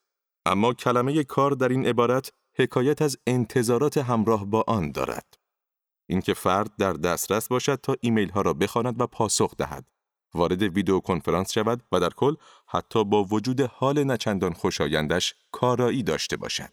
اما کلمه کار در این عبارت حکایت از انتظارات همراه با آن دارد. اینکه فرد در دسترس باشد تا ایمیل ها را بخواند و پاسخ دهد. وارد ویدئو کنفرانس شود و در کل حتی با وجود حال نچندان خوشایندش کارایی داشته